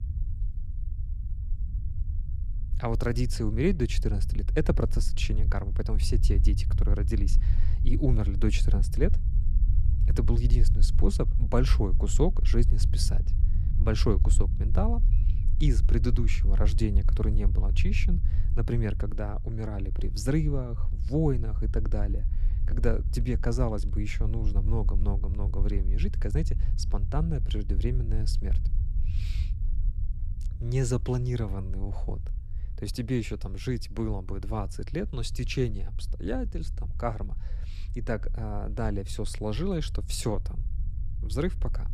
А вот традиция умереть до 14 лет ⁇ это процесс очищения кармы. Поэтому все те дети, которые родились и умерли до 14 лет, это был единственный способ большой кусок жизни списать. Большой кусок ментала из предыдущего рождения, который не был очищен. Например, когда умирали при взрывах, войнах и так далее. Когда тебе, казалось бы, еще нужно много-много-много времени жить, такая, знаете, спонтанная преждевременная смерть. Незапланированный уход. То есть тебе еще там жить было бы 20 лет, но стечение обстоятельств, там, карма, и так далее, все сложилось, что все там. Взрыв пока.